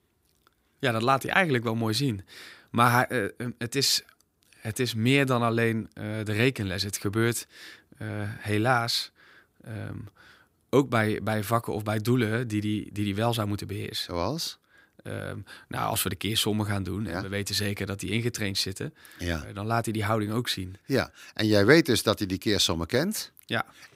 Ja, dat laat hij eigenlijk wel mooi zien. Maar hij, uh, het, is, het is meer dan alleen uh, de rekenles. Het gebeurt uh, helaas um, ook bij, bij vakken of bij doelen die hij die, die die wel zou moeten beheersen. Zoals? Um, nou, als we de keersommen gaan doen en ja. we weten zeker dat die ingetraind zitten, ja. uh, dan laat hij die, die houding ook zien. Ja, en jij weet dus dat hij die keersommen kent. Ja.